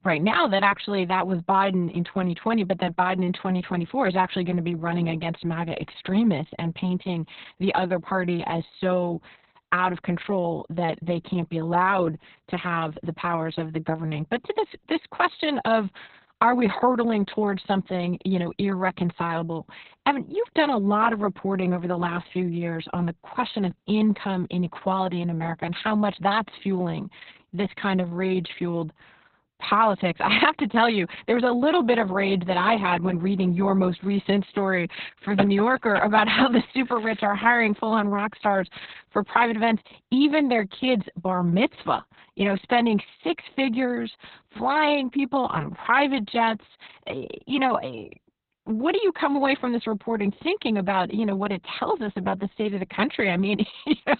right now that actually that was Biden in 2020, but that Biden in 2024 is actually going to be running against MAGA extremists and painting the other party as so out of control that they can't be allowed to have the powers of the governing. But to this this question of are we hurtling towards something, you know, irreconcilable, Evan, you've done a lot of reporting over the last few years on the question of income inequality in America and how much that's fueling this kind of rage fueled politics i have to tell you there was a little bit of rage that i had when reading your most recent story for the new yorker about how the super rich are hiring full-on rock stars for private events even their kids bar mitzvah you know spending six figures flying people on private jets you know what do you come away from this reporting thinking about you know what it tells us about the state of the country i mean